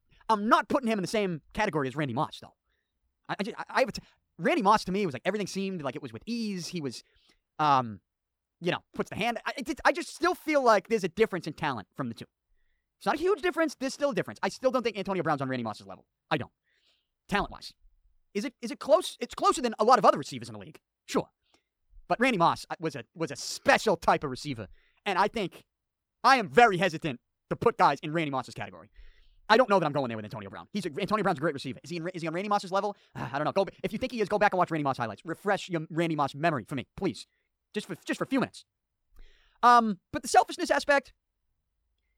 I'm not putting him in the same category as Randy Moss, though. I, I, just, I, I have a. T- Randy Moss to me was like everything seemed like it was with ease. He was, um, you know, puts the hand. I it, I just still feel like there's a difference in talent from the two. It's not a huge difference. There's still a difference. I still don't think Antonio Brown's on Randy Moss's level. I don't, talent wise. Is it is it close? It's closer than a lot of other receivers in the league, sure. But Randy Moss was a was a special type of receiver, and I think I am very hesitant to put guys in Randy Moss's category. I don't know that I'm going there with Antonio Brown. He's a Antonio Brown's a great receiver. Is he in, is he on Randy Moss's level? Uh, I don't know. Go if you think he is, go back and watch Randy Moss highlights. Refresh your Randy Moss memory for me, please. Just for just for a few minutes, um, but the selfishness aspect,